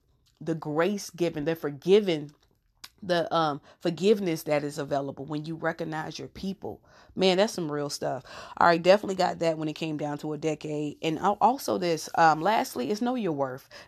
the grace given, the forgiven the um forgiveness that is available when you recognize your people. Man, that's some real stuff. All right, definitely got that when it came down to a decade. And also this, um lastly, is know your worth.